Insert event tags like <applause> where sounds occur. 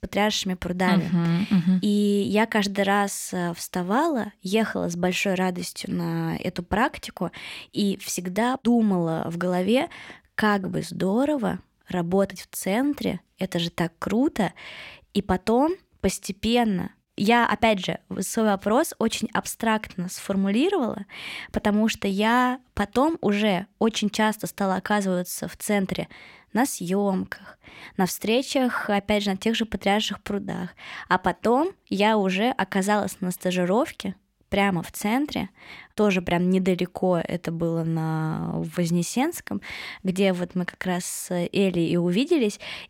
Патриаршими прудами. <звы> и я каждый раз вставала, ехала с большой радостью на эту практику и всегда думала в голове, как бы здорово работать в центре, это же так круто, и потом постепенно. Я опять же свой вопрос очень абстрактно сформулировала, потому что я потом уже очень часто стала оказываться в центре на съемках, на встречах опять же, на тех же потрясших прудах. А потом я уже оказалась на стажировке прямо в центре тоже, прям недалеко это было на в Вознесенском, где вот мы, как раз, Эли и увиделись.